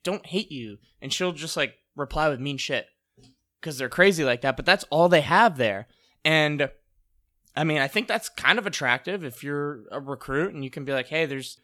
don't hate you and she'll just like reply with mean shit because they're crazy like that but that's all they have there. And I mean, I think that's kind of attractive if you're a recruit and you can be like, "Hey, there's